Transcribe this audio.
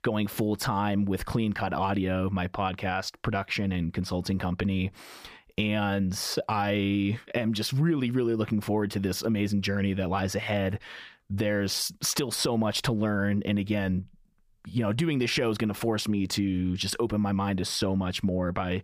going full time with Clean Cut Audio, my podcast production and consulting company. And I am just really, really looking forward to this amazing journey that lies ahead. There's still so much to learn. And again, you know doing this show is going to force me to just open my mind to so much more by